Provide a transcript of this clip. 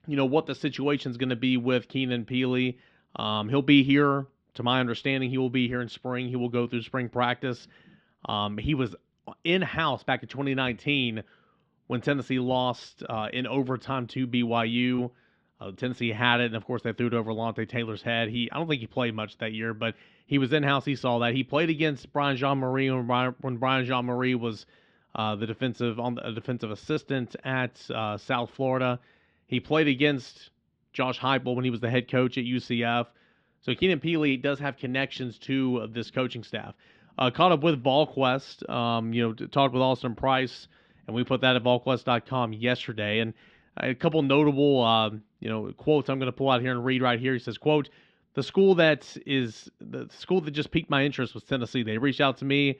you know, what the situation is going to be with Keenan Peely. Um, he'll be here. To my understanding, he will be here in spring. He will go through spring practice. Um, he was. In house, back in 2019, when Tennessee lost uh, in overtime to BYU, uh, Tennessee had it, and of course they threw it over Lante Taylor's head. He, I don't think he played much that year, but he was in house. He saw that he played against Brian Jean Marie when Brian, when Brian Jean Marie was uh, the defensive on the a defensive assistant at uh, South Florida. He played against Josh Heupel when he was the head coach at UCF. So Keenan Peely does have connections to this coaching staff. Uh, caught up with Vault um, you know. Talked with Austin Price, and we put that at VaultQuest yesterday. And a couple notable, uh, you know, quotes. I'm going to pull out here and read right here. He says, "Quote the school that is the school that just piqued my interest was Tennessee. They reached out to me.